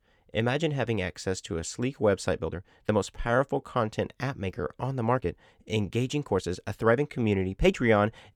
Imagine having access to a sleek website builder, the most powerful content app maker on the market, engaging courses, a thriving community, Patreon,